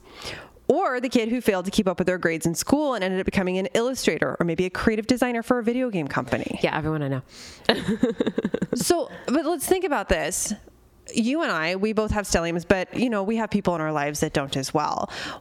Or the kid who failed to keep up with their grades in school and ended up becoming an illustrator or maybe a creative designer for a video game company. Yeah, everyone I know. so, but let's think about this. You and I, we both have stelliums, but you know we have people in our lives that don't as well.